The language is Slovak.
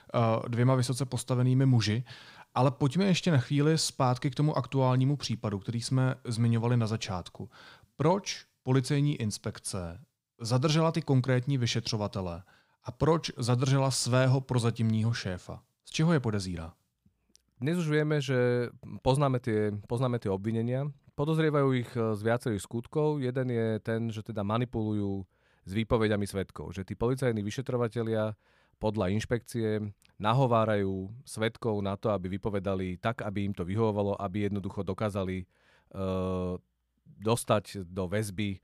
uh, dvěma vysoce postavenými muži. Ale poďme ještě na chvíli zpátky k tomu aktuálnímu případu, který jsme zmiňovali na začátku. Proč policejní inspekce zadržela ty konkrétní vyšetřovatele a proč zadržela svého prozatimního šéfa? Z čeho je podezírá? Dnes už vieme, že poznáme tie, poznáme tie, obvinenia. Podozrievajú ich z viacerých skutkov. Jeden je ten, že teda manipulujú s výpovediami svetkov. Že tí policajní vyšetrovateľia podľa inšpekcie nahovárajú svetkov na to, aby vypovedali tak, aby im to vyhovovalo, aby jednoducho dokázali uh, dostať do väzby